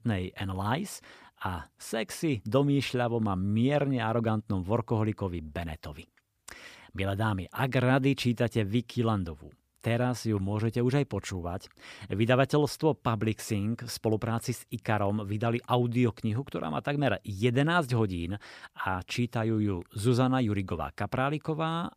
Anne a sexy, domýšľavom a mierne arogantnom Vorkoholikovi Benetovi. Milé dámy, ak rady čítate Vicky Landovú? teraz ju môžete už aj počúvať. Vydavateľstvo Public Sync v spolupráci s Ikarom vydali audioknihu, ktorá má takmer 11 hodín a čítajú ju Zuzana Jurigová Kapráliková